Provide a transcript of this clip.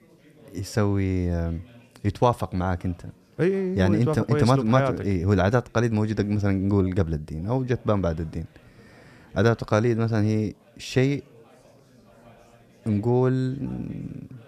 يسوي آه يتوافق معك انت إيه إيه يعني انت انت ما ما إيه هو العادات والتقاليد موجوده مثلا نقول قبل الدين او جت بعد الدين عادات وتقاليد مثلا هي شيء نقول